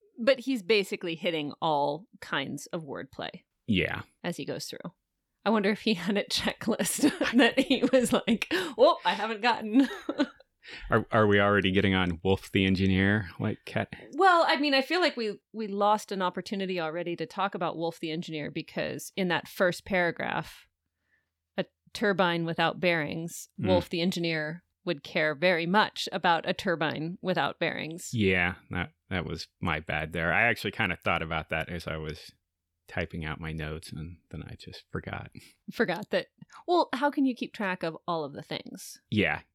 But he's basically hitting all kinds of wordplay. Yeah. As he goes through. I wonder if he had a checklist that he was like, well, I haven't gotten... Are, are we already getting on wolf the engineer like cat well I mean I feel like we we lost an opportunity already to talk about wolf the engineer because in that first paragraph a turbine without bearings wolf mm. the engineer would care very much about a turbine without bearings yeah that that was my bad there I actually kind of thought about that as I was typing out my notes and then I just forgot forgot that well how can you keep track of all of the things yeah.